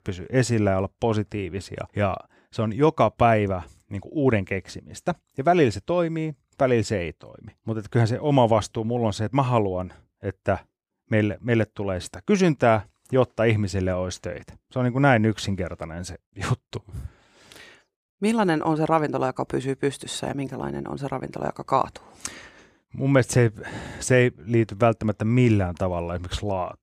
pysyä esillä ja olla positiivisia. Ja se on joka päivä niin kuin uuden keksimistä. Ja välillä se toimii, välillä se ei toimi. Mutta kyllähän se oma vastuu mulla on se, että mä haluan, että Meille, meille tulee sitä kysyntää, jotta ihmisille olisi töitä. Se on niin kuin näin yksinkertainen se juttu. Millainen on se ravintola, joka pysyy pystyssä ja minkälainen on se ravintola, joka kaatuu? Mun mielestä se ei, se ei liity välttämättä millään tavalla esimerkiksi